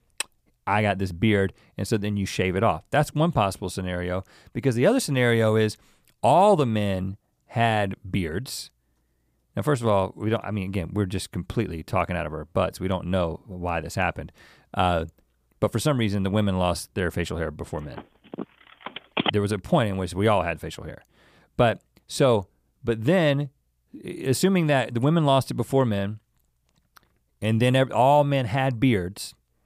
i got this beard and so then you shave it off that's one possible scenario because the other scenario is all the men had beards now first of all we don't i mean again we're just completely talking out of our butts we don't know why this happened uh, but for some reason the women lost their facial hair before men there was a point in which we all had facial hair but so but then assuming that the women lost it before men and then every, all men had beards